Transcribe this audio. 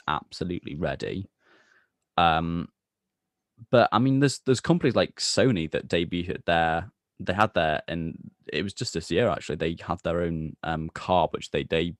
absolutely ready um but i mean there's there's companies like sony that debuted there they had their and it was just this year actually they had their own um car which they